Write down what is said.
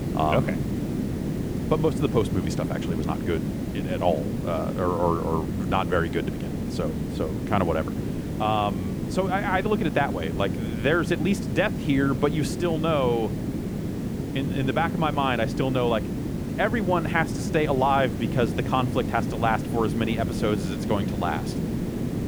Um, okay, but most of the post movie stuff actually was not good in, at all, uh, or, or or not very good to begin with. So so kind of whatever. Um, so I, I look at it that way. Like there's at least death here, but you still know. In in the back of my mind, I still know like everyone has to stay alive because the conflict has to last for as many episodes as it's going to last